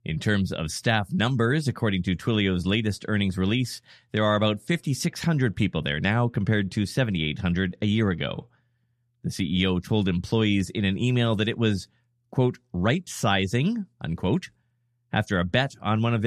In terms of staff numbers, according to Twilio's latest earnings release, there are about 5,600 people there now compared to 7,800 a year ago. The CEO told employees in an email that it was, quote, right sizing, unquote, after a bet on one of